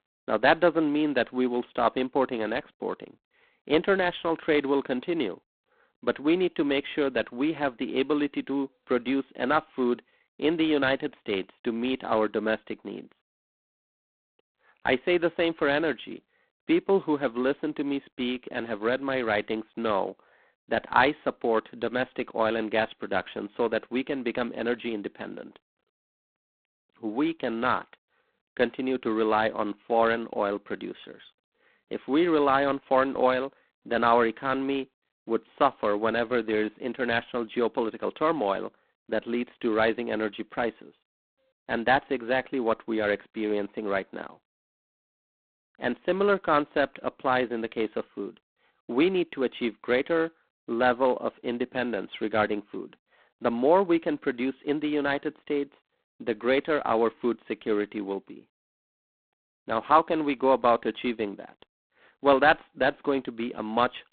now that doesn't mean that we will stop importing and exporting international trade will continue but we need to make sure that we have the ability to produce enough food in the United States to meet our domestic needs. I say the same for energy. People who have listened to me speak and have read my writings know that I support domestic oil and gas production so that we can become energy independent. We cannot continue to rely on foreign oil producers. If we rely on foreign oil, then our economy would suffer whenever there is international geopolitical turmoil that leads to rising energy prices and that's exactly what we are experiencing right now and similar concept applies in the case of food we need to achieve greater level of independence regarding food the more we can produce in the united states the greater our food security will be now how can we go about achieving that well that's that's going to be a much